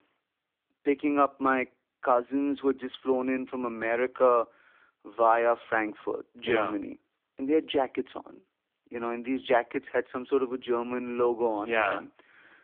picking up my cousins who had just flown in from America via Frankfurt, Germany. Yeah. And they had jackets on, you know, and these jackets had some sort of a German logo on yeah. them.